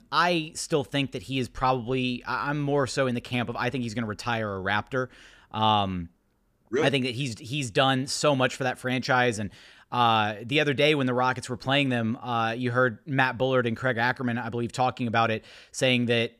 I still think that he is probably I'm more so in the camp of I think he's gonna retire a Raptor um, really? I think that he's he's done so much for that franchise and uh, the other day, when the Rockets were playing them, uh, you heard Matt Bullard and Craig Ackerman, I believe, talking about it, saying that